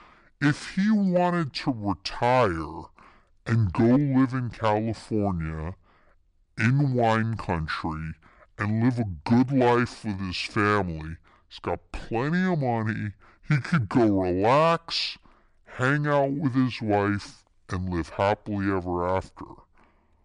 If he wanted to retire and go live in California in wine country and live a good life with his family, he's got plenty of money. He could go relax, hang out with his wife and live happily ever after